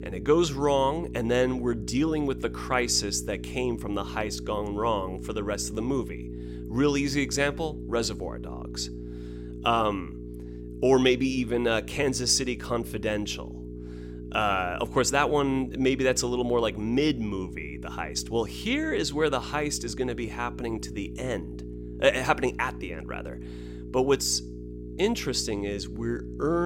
And it goes wrong, and then we're dealing with the crisis that came from the heist gone wrong for the rest of the movie. Real easy example Reservoir Dogs. Um, or maybe even uh, Kansas City Confidential. Uh, of course, that one, maybe that's a little more like mid movie, the heist. Well, here is where the heist is going to be happening to the end, uh, happening at the end, rather. But what's interesting is we're